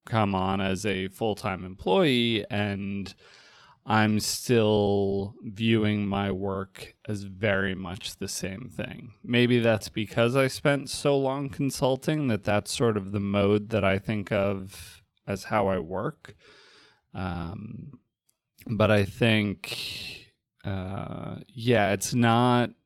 come on as a full-time employee and i'm still viewing my work as very much the same thing maybe that's because i spent so long consulting that that's sort of the mode that i think of as how i work um, but i think uh Yeah, it's not